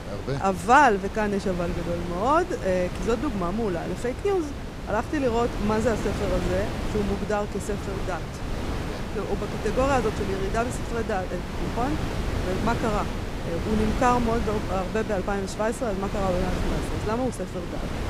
אבל, וכאן יש אבל גדול מאוד, כי זאת דוגמה מעולה לפייק ניוז, הלכתי לראות מה זה הספר הזה, Aha. שהוא מוגדר כספר דת. כן. הוא בקטגוריה הזאת של ירידה בספרי דת, נכון? כן. ומה קרה? הוא נמכר מאוד הרבה ב-2017, אז מה קרה ב-2018? אז למה הוא ספר דת?